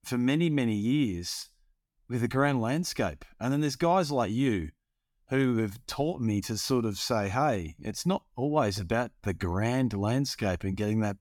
for many, many years with a grand landscape, and then there's guys like you. Who have taught me to sort of say, hey, it's not always about the grand landscape and getting that